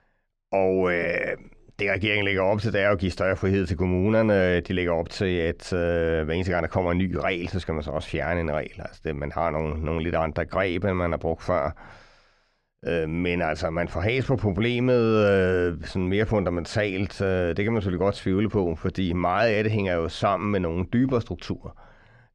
Og. Øh det, regeringen lægger op til, det er at give større frihed til kommunerne. De lægger op til, at hver eneste gang, der kommer en ny regel, så skal man så også fjerne en regel. Altså, man har nogle, nogle lidt andre greb, end man har brugt før. Men altså, man får has på problemet sådan mere fundamentalt, det kan man selvfølgelig godt tvivle på, fordi meget af det hænger jo sammen med nogle dybere strukturer.